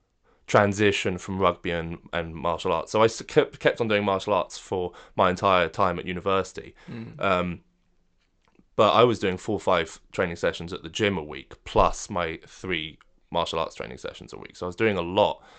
Transition from rugby and, and martial arts. So I kept, kept on doing martial arts for my entire time at university. Mm. Um, but I was doing four or five training sessions at the gym a week, plus my three martial arts training sessions a week. So I was doing a lot,